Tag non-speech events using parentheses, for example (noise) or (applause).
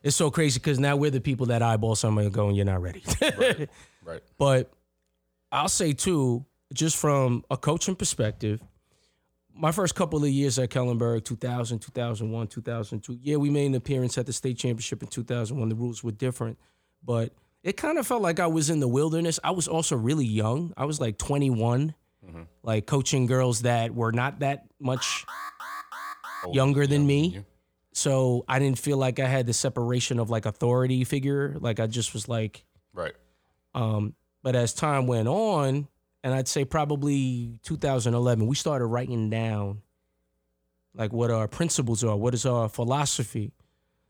it's so crazy because now we're the people that eyeball somebody and going you're not ready (laughs) right, right but i'll say too just from a coaching perspective my first couple of years at kellenberg 2000 2001 2002 yeah we made an appearance at the state championship in 2001 the rules were different but it kind of felt like i was in the wilderness i was also really young i was like 21 mm-hmm. like coaching girls that were not that much Old, younger than young me than you. so i didn't feel like i had the separation of like authority figure like i just was like right um but as time went on and i'd say probably 2011 we started writing down like what our principles are what is our philosophy